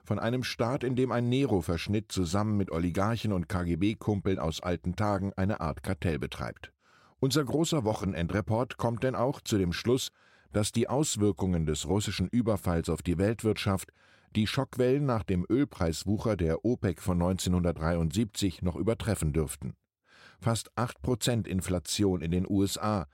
von einem Staat, in dem ein Nero-Verschnitt zusammen mit Oligarchen und KGB-Kumpeln aus alten Tagen eine Art Kartell betreibt. Unser großer Wochenendreport kommt denn auch zu dem Schluss, dass die Auswirkungen des russischen Überfalls auf die Weltwirtschaft die Schockwellen nach dem Ölpreiswucher der OPEC von 1973 noch übertreffen dürften. Fast 8% Inflation in den USA,